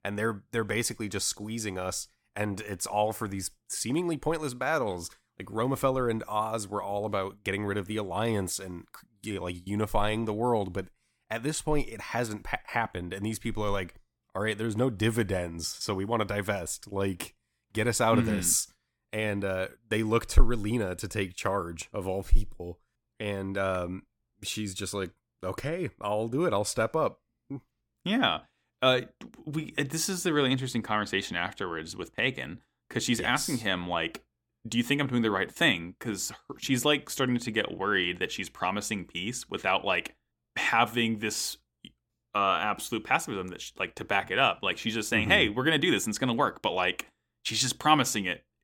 and they're they're basically just squeezing us and it's all for these seemingly pointless battles like roma feller and oz were all about getting rid of the alliance and you know, like unifying the world but at this point it hasn't pa- happened and these people are like all right, there's no dividends, so we want to divest. Like, get us out of mm-hmm. this. And uh, they look to Relina to take charge of all people. And um, she's just like, okay, I'll do it. I'll step up. Yeah. Uh, we. This is a really interesting conversation afterwards with Pagan because she's yes. asking him, like, do you think I'm doing the right thing? Because she's like starting to get worried that she's promising peace without like having this. Uh, absolute pacifism that, she, like, to back it up, like she's just saying, mm-hmm. "Hey, we're gonna do this and it's gonna work." But like, she's just promising it,